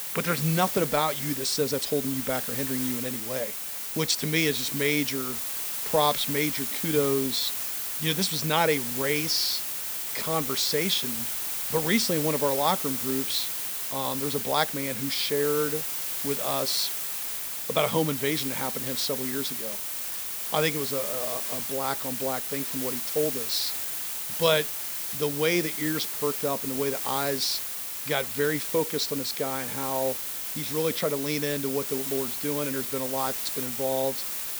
but there's nothing about you that says that's holding you back or hindering you in any way which to me is just major Props, major kudos. You know, this was not a race conversation, but recently in one of our locker room groups, um, there's a black man who shared with us about a home invasion that happened to him several years ago. I think it was a, a, a black on black thing from what he told us. But the way the ears perked up and the way the eyes got very focused on this guy and how he's really tried to lean into what the Lord's doing, and there's been a lot that's been involved.